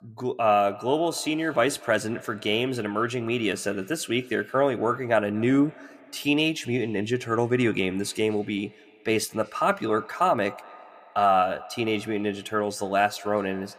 uh, global senior vice president for games and emerging media said that this week they're currently working on a new Teenage Mutant Ninja Turtle video game. This game will be based on the popular comic uh, Teenage Mutant Ninja Turtles. The last Ronin and is